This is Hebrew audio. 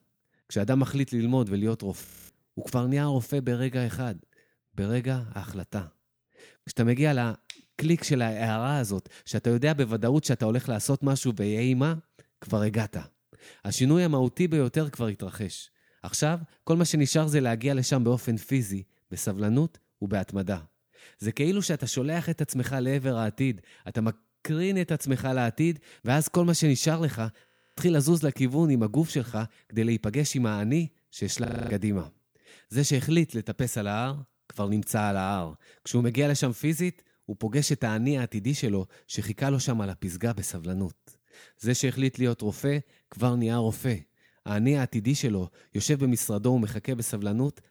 כשאדם מחליט ללמוד ולהיות רופא, הוא כבר נהיה רופא ברגע אחד, ברגע ההחלטה. כשאתה מגיע לקליק של ההערה הזאת, שאתה יודע בוודאות שאתה הולך לעשות משהו באיי מה, כבר הגעת. השינוי המהותי ביותר כבר התרחש. עכשיו, כל מה שנשאר זה להגיע לשם באופן פיזי, בסבלנות ובהתמדה. זה כאילו שאתה שולח את עצמך לעבר העתיד, אתה מקרין את עצמך לעתיד, ואז כל מה שנשאר לך להתחיל לזוז לכיוון עם הגוף שלך כדי להיפגש עם האני שהשלכת קדימה. זה שהחליט לטפס על ההר, כבר נמצא על ההר. כשהוא מגיע לשם פיזית, הוא פוגש את האני העתידי שלו, שחיכה לו שם על הפסגה בסבלנות. זה שהחליט להיות רופא, כבר נהיה רופא. האני העתידי שלו יושב במשרדו ומחכה בסבלנות